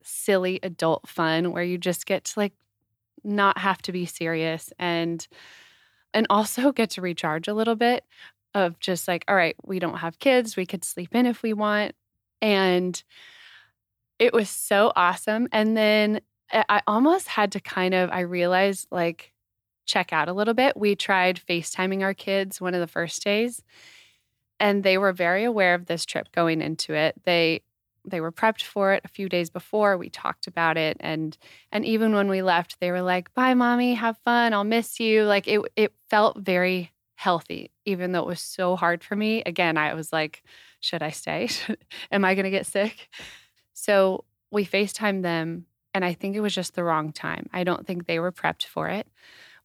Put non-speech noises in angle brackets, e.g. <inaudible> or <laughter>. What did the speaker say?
silly adult fun where you just get to like not have to be serious and and also get to recharge a little bit of just like all right we don't have kids we could sleep in if we want and it was so awesome and then i almost had to kind of i realized like check out a little bit we tried facetiming our kids one of the first days and they were very aware of this trip going into it they they were prepped for it a few days before we talked about it and and even when we left they were like bye mommy have fun i'll miss you like it it felt very Healthy, even though it was so hard for me. Again, I was like, should I stay? <laughs> Am I going to get sick? So we FaceTimed them, and I think it was just the wrong time. I don't think they were prepped for it.